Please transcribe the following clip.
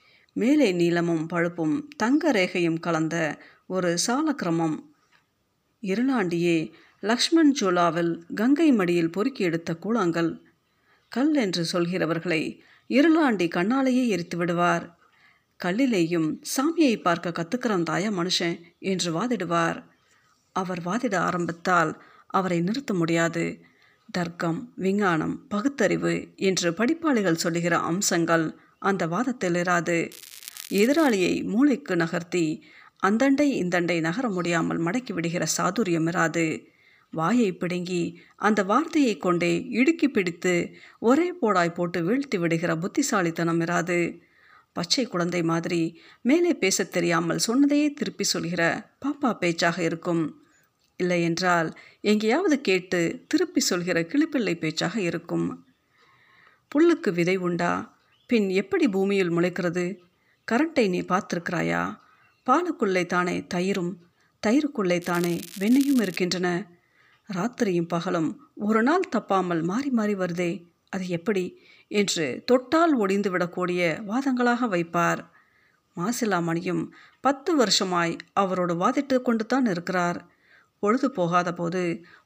மேலே நீளமும் பழுப்பும் தங்க ரேகையும் கலந்த ஒரு சாலக்கிரமம் இருளாண்டியே லக்ஷ்மண் ஜூலாவில் கங்கை மடியில் பொறுக்கி எடுத்த கூழாங்கல் கல் என்று சொல்கிறவர்களை இருளாண்டி கண்ணாலேயே எரித்து விடுவார் கல்லிலேயும் சாமியை பார்க்க தாய மனுஷன் என்று வாதிடுவார் அவர் வாதிட ஆரம்பத்தால் அவரை நிறுத்த முடியாது தர்க்கம் விஞ்ஞானம் பகுத்தறிவு என்று படிப்பாளிகள் சொல்லுகிற அம்சங்கள் அந்த வாதத்தில் இராது எதிராளியை மூளைக்கு நகர்த்தி அந்தண்டை இந்தண்டை நகர முடியாமல் மடக்கி விடுகிற சாதுரியம் இராது வாயை பிடுங்கி அந்த வார்த்தையை கொண்டே இடுக்கி பிடித்து ஒரே போடாய் போட்டு வீழ்த்தி விடுகிற புத்திசாலித்தனம் இராது பச்சை குழந்தை மாதிரி மேலே பேசத் தெரியாமல் சொன்னதையே திருப்பி சொல்கிற பாப்பா பேச்சாக இருக்கும் இல்லையென்றால் எங்கேயாவது கேட்டு திருப்பி சொல்கிற கிளிப்பிள்ளை பேச்சாக இருக்கும் புல்லுக்கு விதை உண்டா பின் எப்படி பூமியில் முளைக்கிறது கரண்ட்டை நீ பார்த்துருக்கிறாயா பாலுக்குள்ளே தானே தயிரும் தயிருக்குள்ளே தானே வெண்ணையும் இருக்கின்றன ராத்திரியும் பகலும் ஒரு நாள் தப்பாமல் மாறி மாறி வருதே அது எப்படி என்று தொட்டால் விடக்கூடிய வாதங்களாக வைப்பார் மாசிலாமணியும் பத்து வருஷமாய் அவரோடு வாதிட்டு கொண்டு தான் இருக்கிறார் பொழுது போது